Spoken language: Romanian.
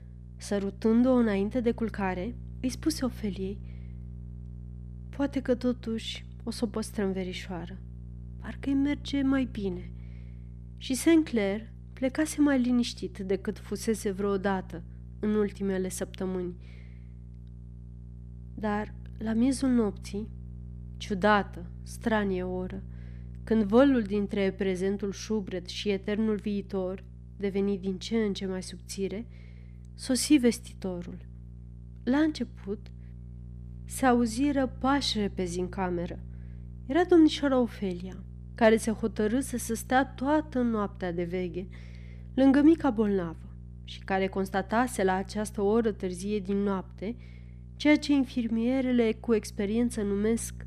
Sărutându-o înainte de culcare, îi spuse ofeliei. Poate că totuși o să o păstrăm verișoară. Parcă îi merge mai bine. Și Saint Clair plecase mai liniștit decât fusese vreodată în ultimele săptămâni. Dar la miezul nopții, ciudată, stranie oră, când vălul dintre prezentul șubret și eternul viitor deveni din ce în ce mai subțire, sosi vestitorul. La început, se auziră pași repezi în cameră. Era domnișoara Ofelia, care se hotărâ să stea toată noaptea de veche, lângă mica bolnavă, și care constatase la această oră târzie din noapte ceea ce infirmierele cu experiență numesc